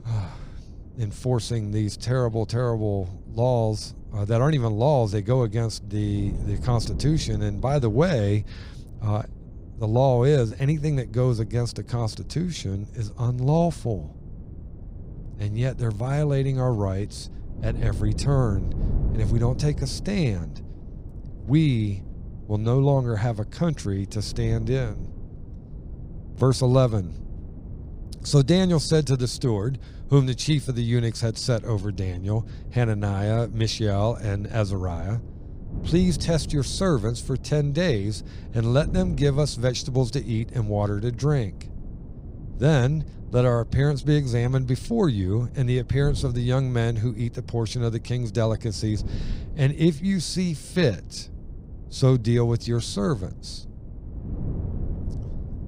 enforcing these terrible terrible laws uh, that aren't even laws they go against the the constitution and by the way uh, the law is anything that goes against the constitution is unlawful. And yet they're violating our rights at every turn. And if we don't take a stand, we will no longer have a country to stand in. Verse 11 So Daniel said to the steward, whom the chief of the eunuchs had set over Daniel, Hananiah, Mishael, and Azariah, Please test your servants for ten days and let them give us vegetables to eat and water to drink. Then let our appearance be examined before you and the appearance of the young men who eat the portion of the king's delicacies. And if you see fit, so deal with your servants.